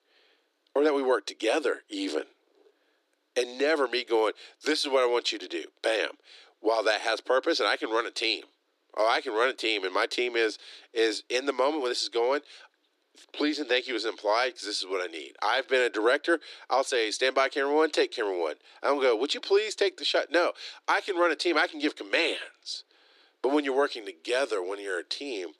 or that we work together, even. And never me going, this is what I want you to do. Bam. While that has purpose, and I can run a team. Oh, I can run a team, and my team is is in the moment when this is going. Please and thank you is implied because this is what I need. I've been a director. I'll say, stand by camera one, take camera one. I don't go. Would you please take the shot? No, I can run a team. I can give commands. But when you're working together, when you're a team,